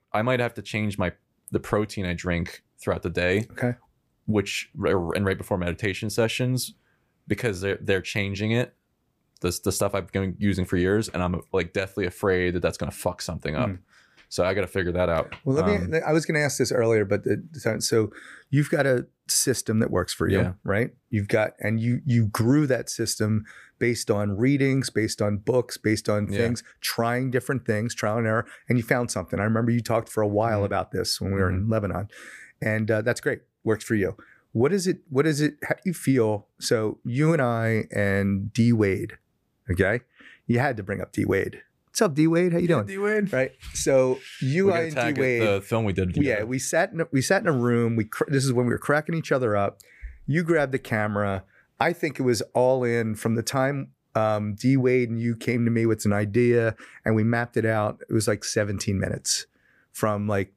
i might have to change my the protein i drink throughout the day okay which and right before meditation sessions because they're, they're changing it the, the stuff i've been using for years and i'm like deathly afraid that that's going to fuck something up mm so i gotta figure that out well let me, um, i was gonna ask this earlier but the, so you've got a system that works for you yeah. right you've got and you you grew that system based on readings based on books based on things yeah. trying different things trial and error and you found something i remember you talked for a while mm-hmm. about this when we were mm-hmm. in lebanon and uh, that's great works for you what is it what is it how do you feel so you and i and d wade okay you had to bring up d wade What's up, D Wade? How you yeah, doing, D Wade? Right. So you, we're I gonna and D Wade—the film we did. Together. Yeah, we sat. In a, we sat in a room. We. Cr- this is when we were cracking each other up. You grabbed the camera. I think it was all in from the time um, D Wade and you came to me with an idea, and we mapped it out. It was like 17 minutes from like